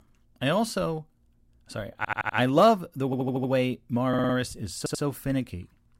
I also, sorry. I love the way Morris is so finicky.